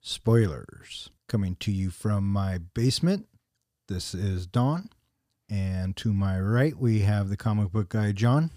spoilers. Coming to you from my basement, this is Dawn. And to my right, we have the comic book guy, John.